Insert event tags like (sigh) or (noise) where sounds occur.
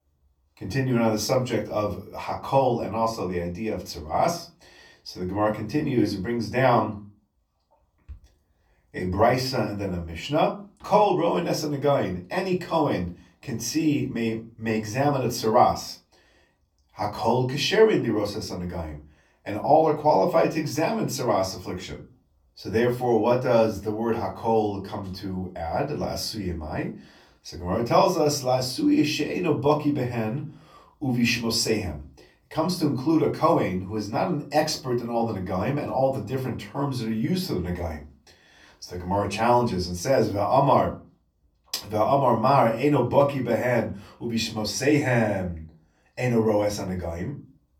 Continuing on the subject of hakol and also the idea of tziras, so the Gemara continues and brings down a brisa and then a mishnah. Kol Roan Sanagain, any Cohen can see, may may examine at Saras. Hakol (laughs) kasherin and all are qualified to examine Saras affliction. So therefore, what does the word Hakol come to add? La (laughs) So Gemara tells us, La (laughs) Behen It comes to include a Cohen who is not an expert in all the Nagaim and all the different terms that are used for the Nagaim so the Gemara challenges and says the amar the amar mara ainobakki bahan ubishmosayhan ainur roesanagaim